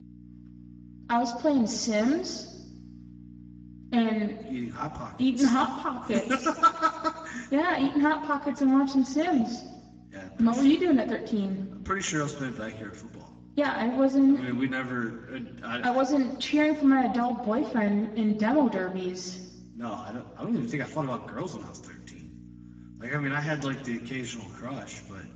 I was playing Sims. And eating hot pockets. Eating hot pockets. yeah, eating hot pockets and watching Sims. Yeah. What were sure, you doing at thirteen? Pretty sure I was playing backyard football. Yeah, I wasn't I mean we never I, I I wasn't cheering for my adult boyfriend in demo derbies. No, I don't I don't even think I thought about girls when I was thirteen. Like I mean I had like the occasional crush, but